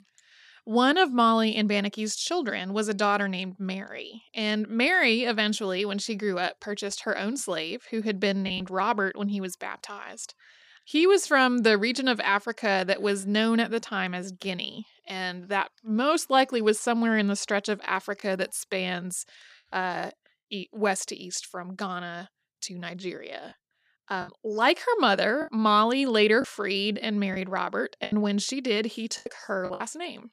One of Molly and Banneke's children was a daughter named Mary. And Mary, eventually, when she grew up, purchased her own slave who had been named Robert when he was baptized. He was from the region of Africa that was known at the time as Guinea. And that most likely was somewhere in the stretch of Africa that spans uh, west to east from Ghana to Nigeria. Um, like her mother, Molly later freed and married Robert. And when she did, he took her last name.